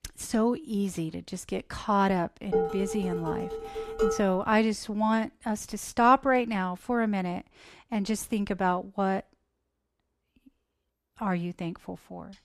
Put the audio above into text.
so easy to just get caught up and busy in life and so i just want us to stop right now for a minute and just think about what are you thankful for